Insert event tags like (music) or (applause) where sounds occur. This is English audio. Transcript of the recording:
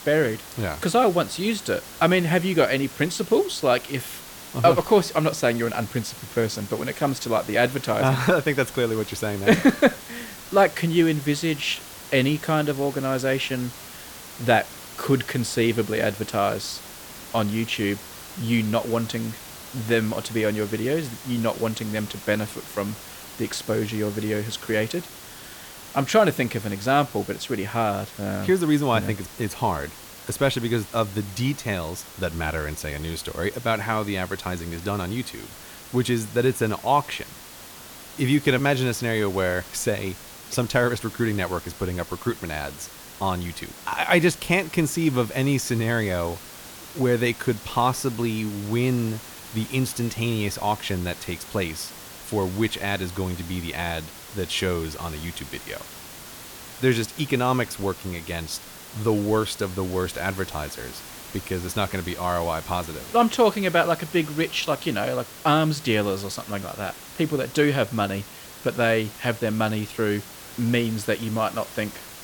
buried. Yeah. Because I once used it. I mean, have you got any principles? Like, if. Of course. of course, I'm not saying you're an unprincipled person, but when it comes to like the advertising. Uh, I think that's clearly what you're saying there. (laughs) like, can you envisage any kind of organization that could conceivably advertise on YouTube, you not wanting. Them or to be on your videos, that you're not wanting them to benefit from the exposure your video has created. I'm trying to think of an example, but it's really hard. Uh, Here's the reason why you know. I think it's it's hard, especially because of the details that matter in, say, a news story, about how the advertising is done on YouTube, which is that it's an auction. If you can imagine a scenario where, say, some terrorist recruiting network is putting up recruitment ads on YouTube, I, I just can't conceive of any scenario. Where they could possibly win the instantaneous auction that takes place for which ad is going to be the ad that shows on a YouTube video. There's just economics working against the worst of the worst advertisers because it's not going to be ROI positive. I'm talking about like a big rich, like, you know, like arms dealers or something like that. People that do have money, but they have their money through means that you might not think